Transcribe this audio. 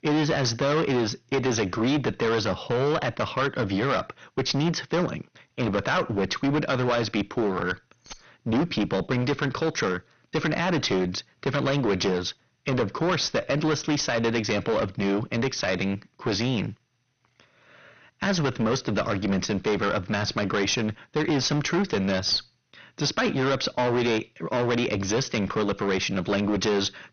It is as though it is, it is agreed that there is a hole at the heart of Europe which needs filling, and without which we would otherwise be poorer. New people bring different culture, different attitudes, different languages, and of course, the endlessly cited example of new and exciting cuisine. As with most of the arguments in favor of mass migration, there is some truth in this. Despite Europe's already, already existing proliferation of languages,